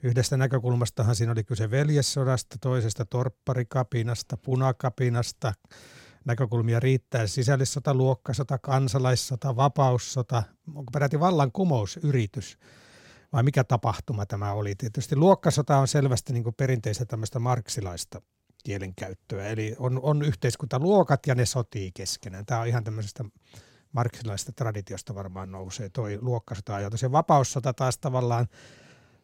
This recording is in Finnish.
yhdestä näkökulmastahan siinä oli kyse veljesodasta, toisesta torpparikapinasta, punakapinasta. Näkökulmia riittää. Sisällissota, luokkasota, kansalaissota, vapaussota. Onko peräti vallankumousyritys vai mikä tapahtuma tämä oli? Tietysti luokkasota on selvästi niin perinteistä tämmöistä marksilaista tielen käyttöä. Eli on, on, yhteiskuntaluokat ja ne sotii keskenään. Tämä on ihan tämmöisestä marksilaisesta traditiosta varmaan nousee toi luokkasota ajatus. ja vapaussota taas tavallaan,